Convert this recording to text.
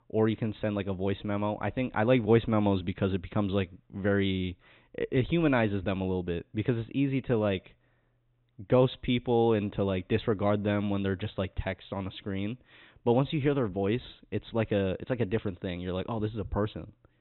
Or you can send like a voice memo. I think I like voice memos because it becomes like very it, it humanizes them a little bit because it's easy to like ghost people and to like disregard them when they're just like texts on a screen. But once you hear their voice, it's like a it's like a different thing. You're like, oh this is a person.